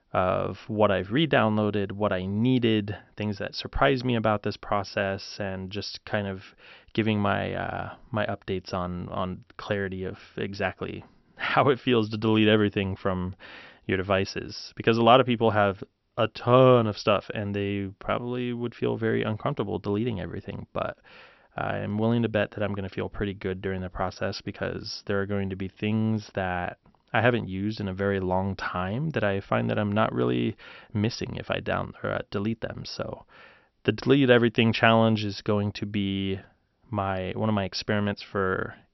of what I've redownloaded, what I needed, things that surprised me about this process, and just kind of giving my uh, my updates on on clarity of exactly how it feels to delete everything from your devices. Because a lot of people have a ton of stuff, and they probably would feel very uncomfortable deleting everything. But I am willing to bet that I'm going to feel pretty good during the process because there are going to be things that i haven't used in a very long time that i find that i'm not really missing if i down or, uh, delete them so the delete everything challenge is going to be my one of my experiments for